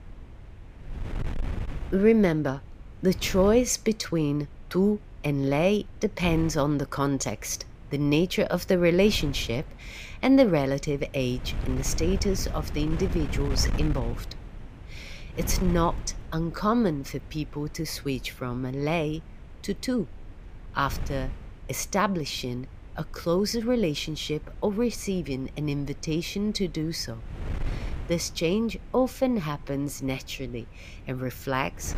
Remember, the choice between tu and lay depends on the context, the nature of the relationship, and the relative age and the status of the individuals involved. It's not uncommon for people to switch from a lay to tu after establishing a closer relationship or receiving an invitation to do so. This change often happens naturally and reflects